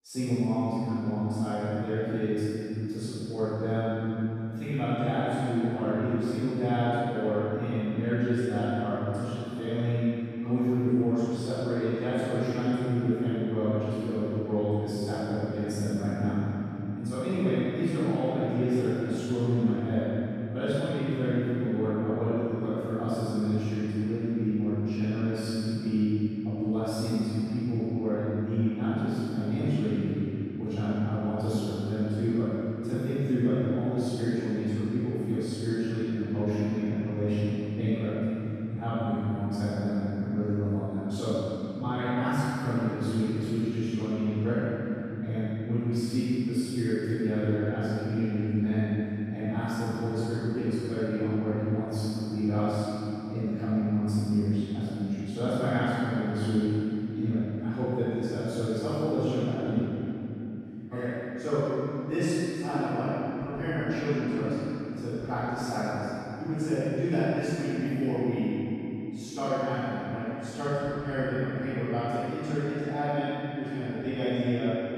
single moms and come alongside of their kids? To support them, thinking about dads who are either single dads or in marriages that are potentially failing, going through a divorce or separated, dads who are trying to lead their family well, but just feel like the world is stacked up against them right now. And so, anyway, these are all ideas that are kind of swirling in my head, but I just want to get clarity from the Lord about what it would look like for us as a ministry to really be more generous, to be a blessing to people who are in need not just financially in need which I'm, i want to serve them too but to think through like the, all the spiritual needs where people feel spiritually and emotionally and relationally bankrupt and how can we come alongside of them and really love on them so my ask from you this week is would you just join me in prayer and would we seek the spirit together as a community of men and ask that the holy spirit would give us clarity on where he wants to lead us in the coming months and years as a ministry. So that's my ask from you this week. Anyway, I hope that this episode is helpful. Let's jump back into it. Okay. So, this time of like preparing our children's hearts to practice silence. You would say do that this week before we start Advent. Like start to prepare them like, "Hey, we're about to enter into Advent. Here's kind of the big idea